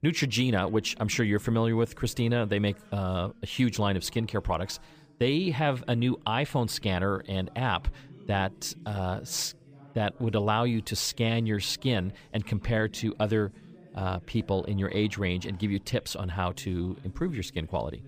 Neutrogena, which I'm sure you're familiar with, Christina, they make uh, a huge line of skincare products. They have a new iPhone scanner and app that, uh, s- that would allow you to scan your skin and compare to other uh, people in your age range and give you tips on how to improve your skin quality.